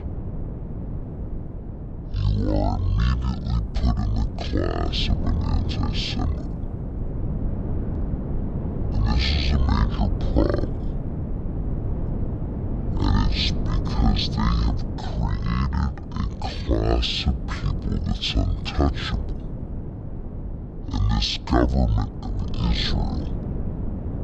you are immediately put in the class of an anti Semite. And this is a major problem. And it's because they have created a class of people that's untouchable. And this government of Israel